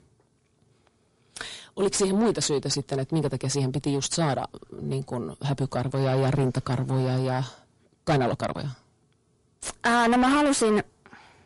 Oliko siihen muita syitä sitten, että minkä takia siihen piti just saada niin kuin häpykarvoja ja rintakarvoja ja kainalokarvoja? Äh, no mä halusin,